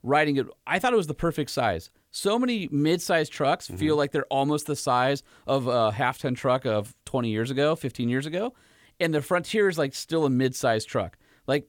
riding it, I thought it was the perfect size. So many midsize trucks mm-hmm. feel like they're almost the size of a half ton truck of Twenty years ago, fifteen years ago, and the frontier is like still a mid-sized truck. Like